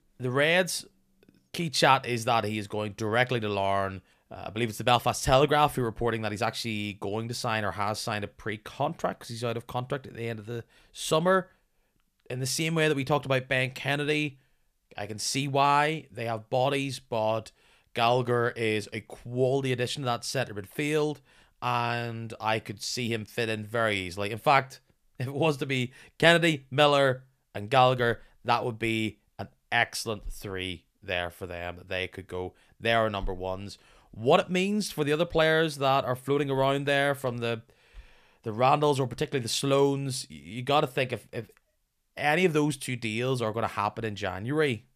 The Reds' key chat is that he is going directly to Lauren. Uh, I believe it's the Belfast Telegraph who are reporting that he's actually going to sign or has signed a pre contract because he's out of contract at the end of the summer. In the same way that we talked about Ben Kennedy, I can see why they have bodies, but Gallagher is a quality addition to that centre midfield and I could see him fit in very easily. In fact, if it was to be Kennedy, Miller, and Gallagher, that would be. Excellent three there for them. They could go. They are number ones. What it means for the other players that are floating around there from the the Randalls or particularly the Sloanes? You got to think if if any of those two deals are going to happen in January.